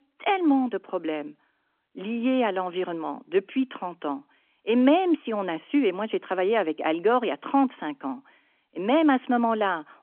tellement de problèmes liés à l'environnement depuis 30 ans. Et même si on a su, et moi j'ai travaillé avec Al Gore il y a 35 ans, et même à ce moment-là,